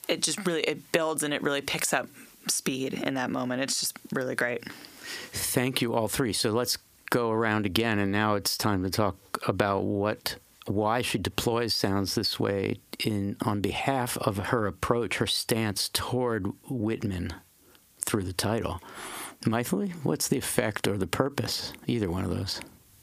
it just really it builds and it really picks up speed in that moment. It's just really great. Thank you, all three. So let's go around again, and now it's time to talk about what, why she deploys sounds this way. In, on behalf of her approach her stance toward Whitman through the title Michaelily what's the effect or the purpose either one of those